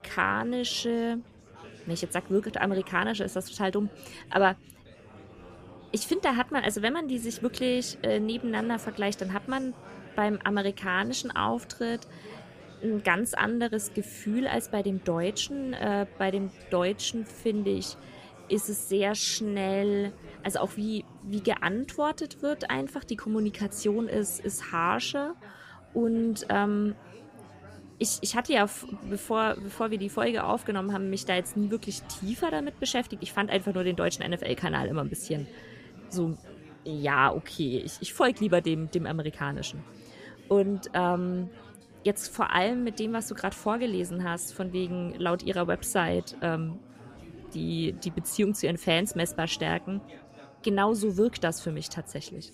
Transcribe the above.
wenn ich jetzt sage wirklich der amerikanische, ist das total dumm, aber ich finde, da hat man, also wenn man die sich wirklich äh, nebeneinander vergleicht, dann hat man. Beim amerikanischen Auftritt ein ganz anderes Gefühl als bei dem Deutschen. Äh, bei dem Deutschen finde ich ist es sehr schnell, also auch wie wie geantwortet wird einfach. Die Kommunikation ist ist harscher und ähm, ich ich hatte ja f- bevor bevor wir die Folge aufgenommen haben mich da jetzt nie wirklich tiefer damit beschäftigt. Ich fand einfach nur den deutschen NFL-Kanal immer ein bisschen so ja, okay, ich, ich folge lieber dem, dem amerikanischen. Und ähm, jetzt vor allem mit dem, was du gerade vorgelesen hast, von wegen laut ihrer Website, ähm, die die Beziehung zu ihren Fans messbar stärken, genauso wirkt das für mich tatsächlich.